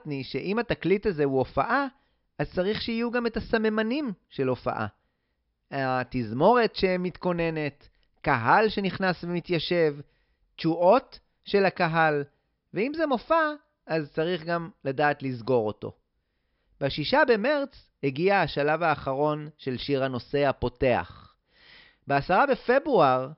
שאם התקליט הזה הוא הופעה, אז צריך שיהיו גם את הסממנים של הופעה. התזמורת שמתכוננת, קהל שנכנס ומתיישב, תשואות של הקהל, ואם זה מופע, אז צריך גם לדעת לסגור אותו. בשישה במרץ הגיע השלב האחרון של שיר הנושא הפותח. ב-10 בפברואר,